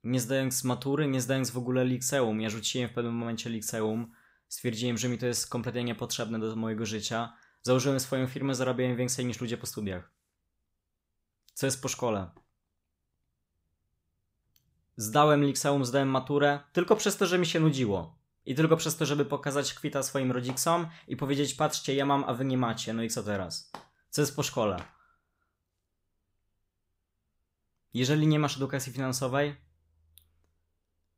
nie matury, nie zdając w ogóle liceum, ja rzuciłem w pewnym momencie liceum, stwierdziłem, że mi to jest kompletnie niepotrzebne do mojego życia. Założyłem swoją firmę, zarabiałem więcej niż ludzie po studiach. Co jest po szkole? Zdałem liksę, zdałem maturę tylko przez to, że mi się nudziło. I tylko przez to, żeby pokazać kwita swoim rodzicom i powiedzieć: Patrzcie, ja mam, a wy nie macie. No i co teraz? Co jest po szkole? Jeżeli nie masz edukacji finansowej,